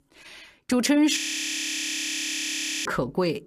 主持人说可贵